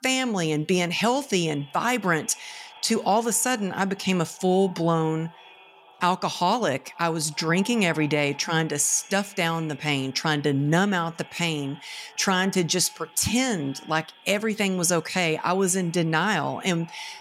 family and being healthy and vibrant to all of a sudden i became a full blown Alcoholic, I was drinking every day, trying to stuff down the pain, trying to numb out the pain, trying to just pretend like everything was okay. I was in denial. And